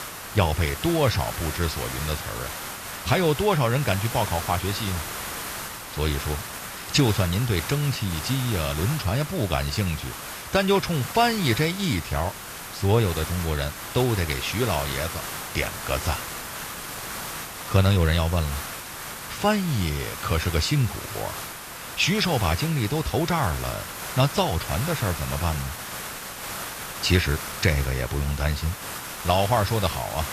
要背多少不知所云的词儿啊？还有多少人敢去报考化学系呢？所以说，就算您对蒸汽机呀、啊、轮船呀、啊、不感兴趣，但就冲翻译这一条，所有的中国人都得给徐老爷子点个赞。可能有人要问了：翻译可是个辛苦活儿。徐寿把精力都投这儿了，那造船的事儿怎么办呢？其实这个也不用担心。老话说的好啊